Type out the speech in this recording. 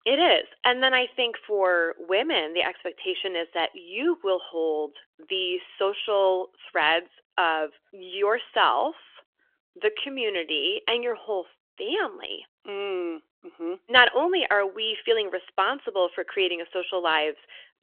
It is, and then I think for women, the expectation is that you will hold the social threads of yourself the community and your whole family mm, mm-hmm. not only are we feeling responsible for creating a social lives